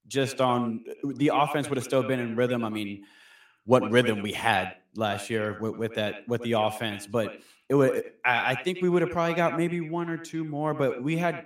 just on the offense would have still been in rhythm I mean what rhythm we had last year with, with that with the offense but it would I, I think we would have probably got maybe one or two more but we had